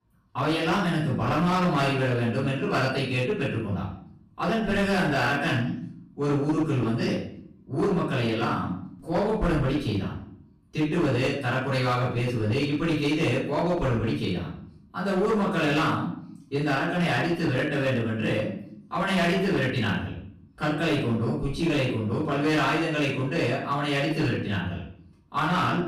அவையெல்லாம் எனக்கு பலமாக மாறிவிட வேண்டும் என்று வரத்தை கேட்டு பெற்றுக்கொண்டான் அதன் பிறகு அந்த அரக்கன் ஒரு ஊருக்குள் வந்து ஊர் மக்களை எல்லாம் கோபப்படும்படி செய்தான் திட்டுவது தரக்குறைவாக பேசுவது இப்படி செய்து கோபப்படும்படி செய்தான் அந்த ஊர் மக்கள் எல்லாம் இந்த அரக்கனை அடித்து விரட்ட வேண்டுமென்று அவனை அடித்து விரட்டினார்கள் கற்களை கொண்டும் குச்சிகளை கொண்டும் பல்வேறு ஆயுதங்களை கொண்டு அவனை அடித்து விரட்டினார்கள் ஆனால்